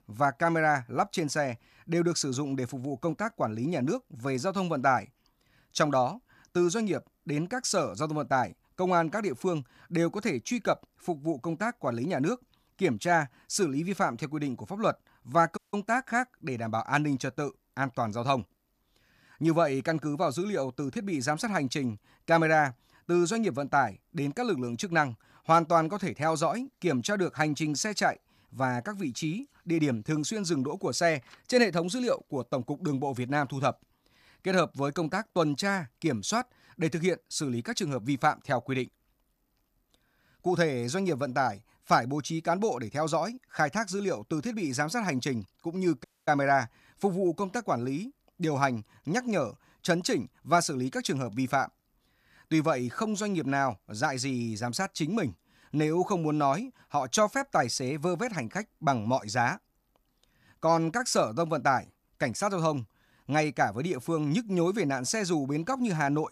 và camera lắp trên xe đều được sử dụng để phục vụ công tác quản lý nhà nước về giao thông vận tải. Trong đó, từ doanh nghiệp đến các sở giao thông vận tải, công an các địa phương đều có thể truy cập phục vụ công tác quản lý nhà nước kiểm tra, xử lý vi phạm theo quy định của pháp luật và công tác khác để đảm bảo an ninh trật tự, an toàn giao thông. Như vậy căn cứ vào dữ liệu từ thiết bị giám sát hành trình, camera, từ doanh nghiệp vận tải đến các lực lượng chức năng, hoàn toàn có thể theo dõi, kiểm tra được hành trình xe chạy và các vị trí, địa điểm thường xuyên dừng đỗ của xe trên hệ thống dữ liệu của Tổng cục Đường bộ Việt Nam thu thập. Kết hợp với công tác tuần tra, kiểm soát để thực hiện xử lý các trường hợp vi phạm theo quy định. Cụ thể, doanh nghiệp vận tải phải bố trí cán bộ để theo dõi, khai thác dữ liệu từ thiết bị giám sát hành trình, cũng như camera, phục vụ công tác quản lý, điều hành, nhắc nhở, chấn chỉnh và xử lý các trường hợp vi phạm. Tuy vậy, không doanh nghiệp nào dạy gì giám sát chính mình. Nếu không muốn nói, họ cho phép tài xế vơ vết hành khách bằng mọi giá. Còn các sở thông vận tải, cảnh sát giao thông, ngay cả với địa phương nhức nhối về nạn xe dù biến cóc như Hà